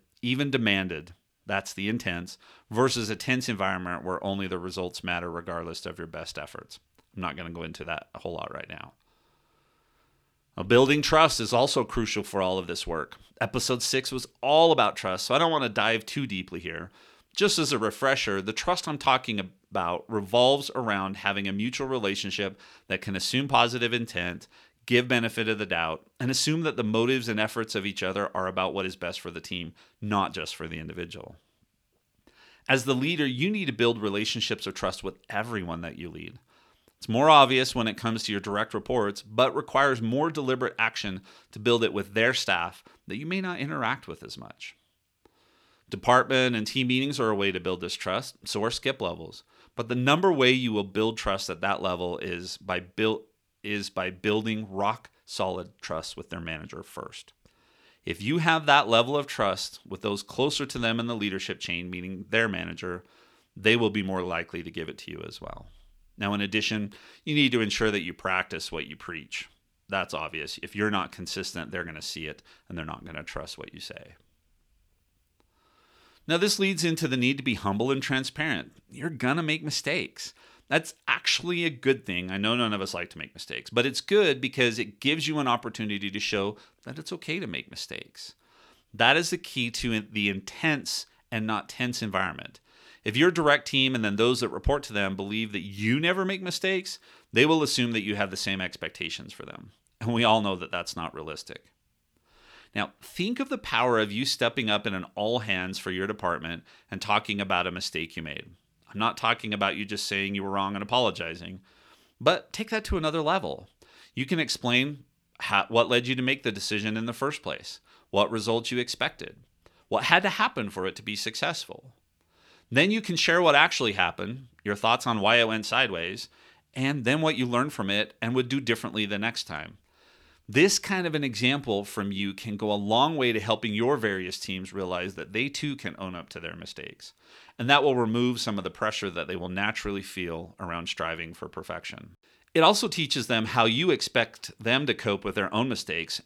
even demanded, that's the intense, versus a tense environment where only the results matter regardless of your best efforts. I'm not going to go into that a whole lot right now. now. Building trust is also crucial for all of this work. Episode six was all about trust, so I don't want to dive too deeply here. Just as a refresher, the trust I'm talking about revolves around having a mutual relationship that can assume positive intent, give benefit of the doubt, and assume that the motives and efforts of each other are about what is best for the team, not just for the individual. As the leader, you need to build relationships of trust with everyone that you lead. It's more obvious when it comes to your direct reports, but requires more deliberate action to build it with their staff that you may not interact with as much department and team meetings are a way to build this trust so are skip levels but the number way you will build trust at that level is by build is by building rock solid trust with their manager first if you have that level of trust with those closer to them in the leadership chain meaning their manager they will be more likely to give it to you as well now in addition you need to ensure that you practice what you preach that's obvious if you're not consistent they're going to see it and they're not going to trust what you say now, this leads into the need to be humble and transparent. You're gonna make mistakes. That's actually a good thing. I know none of us like to make mistakes, but it's good because it gives you an opportunity to show that it's okay to make mistakes. That is the key to the intense and not tense environment. If your direct team and then those that report to them believe that you never make mistakes, they will assume that you have the same expectations for them. And we all know that that's not realistic. Now, think of the power of you stepping up in an all hands for your department and talking about a mistake you made. I'm not talking about you just saying you were wrong and apologizing, but take that to another level. You can explain how, what led you to make the decision in the first place, what results you expected, what had to happen for it to be successful. Then you can share what actually happened, your thoughts on why it went sideways, and then what you learned from it and would do differently the next time. This kind of an example from you can go a long way to helping your various teams realize that they too can own up to their mistakes. And that will remove some of the pressure that they will naturally feel around striving for perfection. It also teaches them how you expect them to cope with their own mistakes